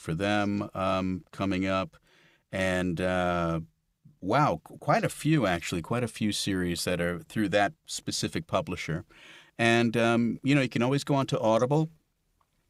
for them um, coming up. And uh, wow, quite a few actually, quite a few series that are through that specific publisher. And, um, you know, you can always go on to Audible.